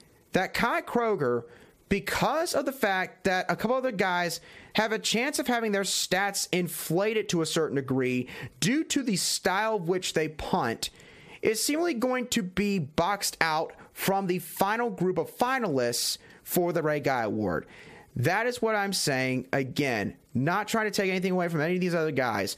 that Kai Kroger, because of the fact that a couple other guys have a chance of having their stats inflated to a certain degree due to the style of which they punt is seemingly going to be boxed out from the final group of finalists for the ray guy award that is what i'm saying again not trying to take anything away from any of these other guys